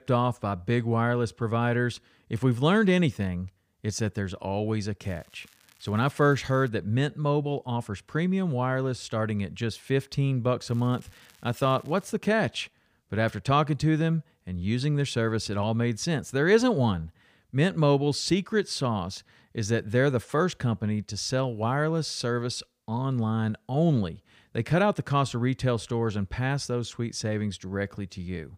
off by big wireless providers, if we've learned anything, it's that there's always a catch so when i first heard that mint mobile offers premium wireless starting at just 15 bucks a month i thought what's the catch but after talking to them and using their service it all made sense there isn't one mint mobile's secret sauce is that they're the first company to sell wireless service online only they cut out the cost of retail stores and pass those sweet savings directly to you